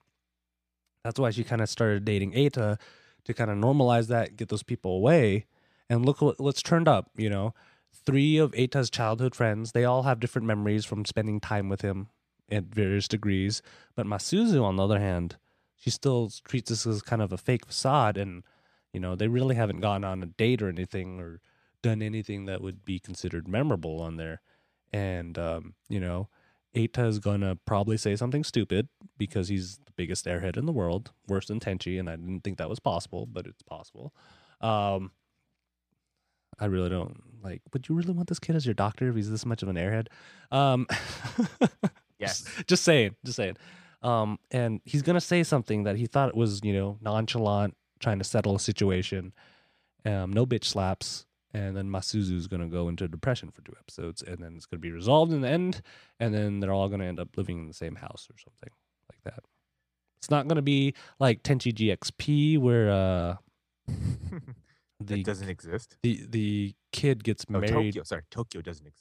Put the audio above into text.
that's why she kind of started dating Ata to kind of normalize that, get those people away. And look what's turned up. You know, three of Ata's childhood friends, they all have different memories from spending time with him at various degrees. But Masuzu, on the other hand, she still treats this as kind of a fake facade. And, you know, they really haven't gone on a date or anything or done anything that would be considered memorable on there. And, um, you know, Aita is gonna probably say something stupid because he's the biggest airhead in the world, worse than Tenchi. And I didn't think that was possible, but it's possible. Um, I really don't like. Would you really want this kid as your doctor if he's this much of an airhead? Um, yes. Just, just saying. Just saying. Um, and he's gonna say something that he thought was you know nonchalant, trying to settle a situation. Um, no bitch slaps and then masuzu is going to go into a depression for two episodes and then it's going to be resolved in the end and then they're all going to end up living in the same house or something like that it's not going to be like tenchi gxp where uh the, that doesn't exist the, the kid gets married oh, tokyo. Sorry, tokyo doesn't